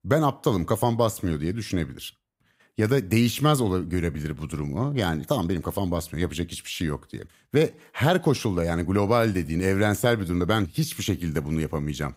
Ben aptalım, kafam basmıyor diye düşünebilir. Ya da değişmez olarak görebilir bu durumu. Yani tamam benim kafam basmıyor, yapacak hiçbir şey yok diye. Ve her koşulda yani global dediğin evrensel bir durumda ben hiçbir şekilde bunu yapamayacağım